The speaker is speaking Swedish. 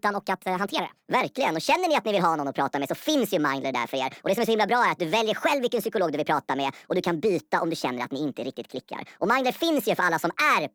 och att hantera det. Verkligen! Och känner ni att ni vill ha någon att prata med så finns ju Mindler där för er. Och det som är så himla bra är att du väljer själv vilken psykolog du vill prata med. Och du kan byta om du känner att ni inte riktigt klickar. Och Mindler finns ju för alla som är